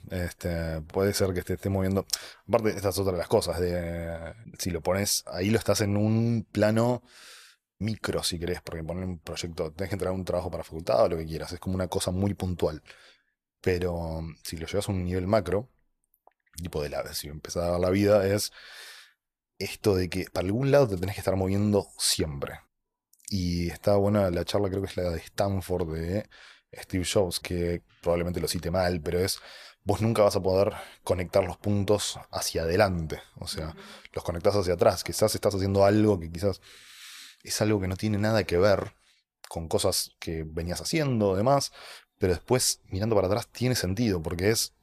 Este, puede ser que estés moviendo. Aparte, esta es otra de las cosas. De, si lo pones, ahí lo estás en un plano micro, si querés. Porque poner un proyecto, tenés que entrar a un trabajo para facultad o lo que quieras. Es como una cosa muy puntual. Pero si lo llevas a un nivel macro, tipo de la vez, y si empezás a dar la vida, es esto de que para algún lado te tenés que estar moviendo siempre y está buena la charla, creo que es la de Stanford de Steve Jobs que probablemente lo cite mal, pero es vos nunca vas a poder conectar los puntos hacia adelante o sea, uh-huh. los conectas hacia atrás, quizás estás haciendo algo que quizás es algo que no tiene nada que ver con cosas que venías haciendo demás, pero después mirando para atrás tiene sentido, porque es,